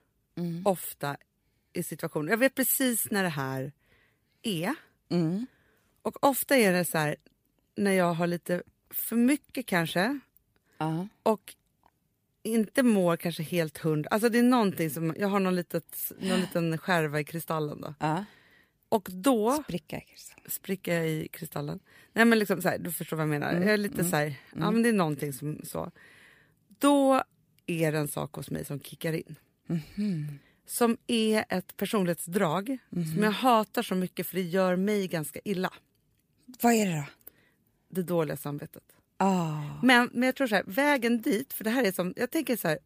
mm. ofta i situationer, jag vet precis när det här är mm. och ofta är det så här när jag har lite för mycket kanske uh-huh. och inte mår kanske helt hund. Alltså det är någonting som, Jag har någon, litet, mm. någon liten skärva i kristallen då. Uh-huh. Och då... jag i kristallen. Nej, men liksom, så här, du förstår vad jag menar. Jag är lite, mm. så här, mm. ja, men det är nånting så. Då är det en sak hos mig som kickar in. Mm-hmm. Som är ett personlighetsdrag mm-hmm. som jag hatar så mycket, för det gör mig ganska illa. Vad är det, då? Det dåliga samvetet. Oh. Men, men jag tror så här, vägen dit... för det här är som, Jag tänker så här,